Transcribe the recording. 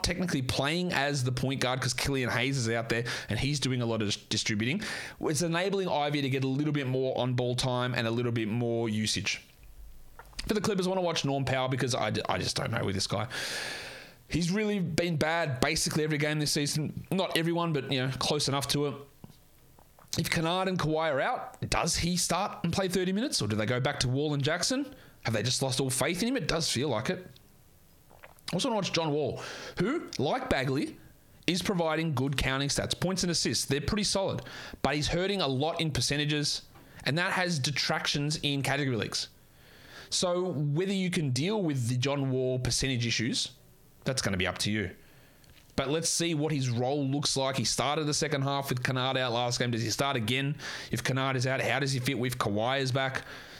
technically playing as the point guard because Killian Hayes is out there and he's doing a lot of distributing. It's enabling Ivy to get a little bit more on ball time and a little bit more usage. For the Clippers, I want to watch Norm Power because I, I just don't know with this guy. He's really been bad basically every game this season. Not everyone, but you know, close enough to it. If Canard and Kawhi are out, does he start and play 30 minutes? Or do they go back to Wall and Jackson? Have they just lost all faith in him? It does feel like it. Also want to watch John Wall, who, like Bagley, is providing good counting stats, points and assists. They're pretty solid, but he's hurting a lot in percentages, and that has detractions in category leagues. So whether you can deal with the John Wall percentage issues. That's going to be up to you, but let's see what his role looks like. He started the second half with Canard out last game. Does he start again if Canard is out? How does he fit with Kawhi's back?